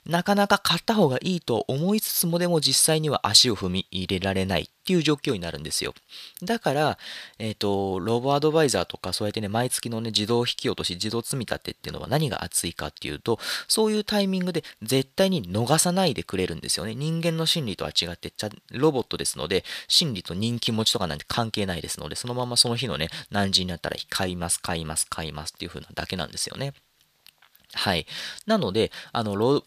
なかなか買った方がいいと思いつつもでも実際には足を踏み入れられない。っていう状況になるんですよだから、えっ、ー、と、ロボアドバイザーとか、そうやってね、毎月のね、自動引き落とし、自動積み立てっていうのは何が熱いかっていうと、そういうタイミングで絶対に逃さないでくれるんですよね。人間の心理とは違って、ロボットですので、心理と人気持ちとかなんて関係ないですので、そのままその日のね、何時になったらいい、買います、買います、買いますっていうふうなだけなんですよね。はいなので、あのロ